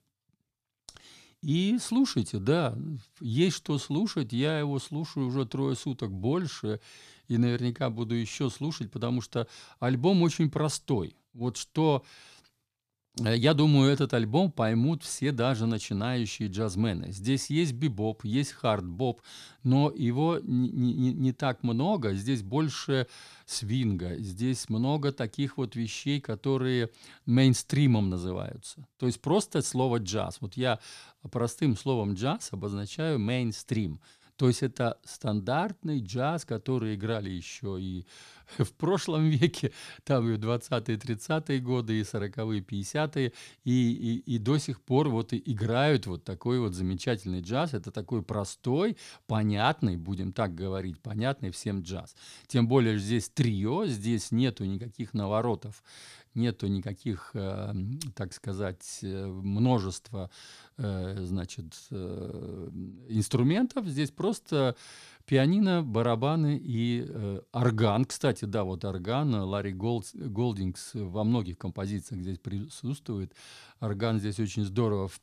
И слушайте, да, есть что слушать, я его слушаю уже трое суток больше, и наверняка буду еще слушать, потому что альбом очень простой. Вот что, я думаю, этот альбом поймут все даже начинающие джазмены. Здесь есть бибоп, есть хардбоп, но его не, не, не так много. Здесь больше свинга. Здесь много таких вот вещей, которые мейнстримом называются. То есть просто слово джаз. Вот я простым словом джаз обозначаю мейнстрим. То есть это стандартный джаз, который играли еще и в прошлом веке, там и в 20-е, 30-е годы, и 40-е, 50-е, и, и, и, до сих пор вот и играют вот такой вот замечательный джаз. Это такой простой, понятный, будем так говорить, понятный всем джаз. Тем более здесь трио, здесь нету никаких наворотов, нету никаких, так сказать, множества значит, инструментов. Здесь просто пианино, барабаны и э, орган. Кстати, да, вот орган Ларри Голд, Голдингс во многих композициях здесь присутствует. Орган здесь очень здорово